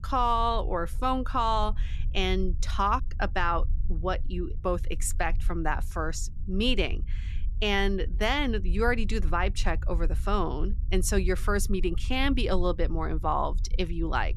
call or phone call and talk about what you both expect from that first meeting and then you already do the vibe check over the phone and so your first meeting can be a little bit more involved if you